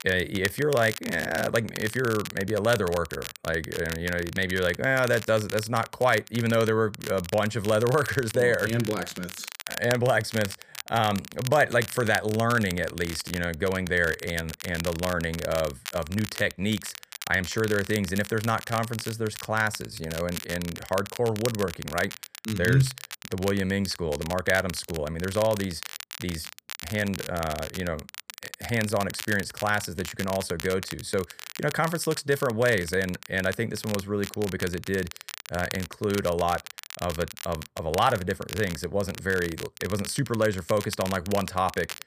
if you're like, eh, like if you're maybe a leather worker, like you know, maybe you're like, ah, oh, that does thats not quite. Even though there were a bunch of leather workers well, there and blacksmiths, and blacksmiths. Um, but like for that learning, at least you know, going there and and the learning of, of new techniques. I am sure there are things. And if there's not conferences, there's classes. You know, and in hardcore woodworking, right? Mm-hmm. There's the William Ng school, the Mark Adams school. I mean there's all these these hand uh, you know hands-on experience classes that you can also go to so you know conference looks different ways and and I think this one was really cool because it did uh, include a lot of a, of, of a lot of different things. It wasn't very it wasn't super laser focused on like one topic.